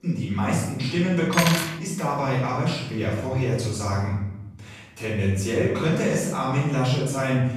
die meisten Stimmen bekommt, ist dabei aber schwer vorherzusagen. Tendenziell könnte es Armin Laschet sein,